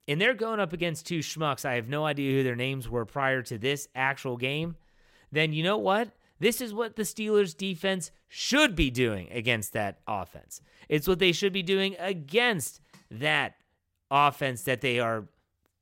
and they're going up against two schmucks i have no idea who their names were prior to this actual game then you know what this is what the steelers defense should be doing against that offense it's what they should be doing against that offense that they are